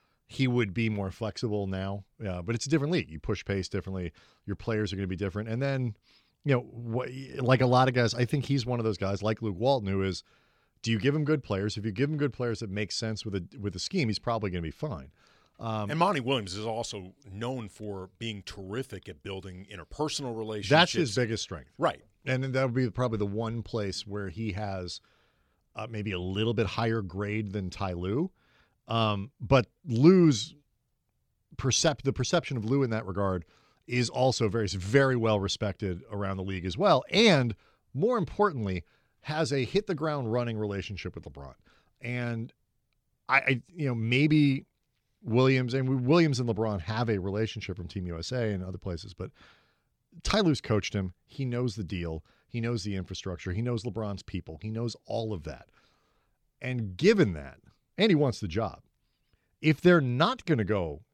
he would be more flexible now, uh, but it's a different league. You push pace differently. Your players are going to be different, and then. You know, like a lot of guys, I think he's one of those guys like Luke Walton who is. Do you give him good players? If you give him good players that make sense with a with a scheme, he's probably going to be fine. Um, and Monty Williams is also known for being terrific at building interpersonal relationships. That's his biggest strength, right? And that would be probably the one place where he has uh, maybe a little bit higher grade than Ty Lue, um, but Lou's percept the perception of Lou in that regard. Is also very, very well respected around the league as well. And more importantly, has a hit the ground running relationship with LeBron. And I, I you know, maybe Williams and Williams and LeBron have a relationship from Team USA and other places, but Tyler's coached him. He knows the deal, he knows the infrastructure, he knows LeBron's people, he knows all of that. And given that, and he wants the job, if they're not going to go